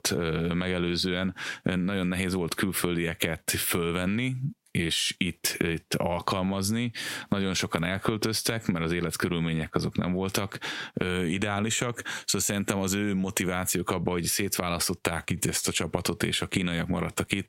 megelőzően nagyon nehéz volt külföldieket fölvenni, és itt, itt alkalmazni. Nagyon sokan elköltöztek, mert az életkörülmények azok nem voltak ideálisak, szóval szerintem az ő motivációk abban, hogy szétválasztották itt ezt a csapatot, és a kínaiak maradtak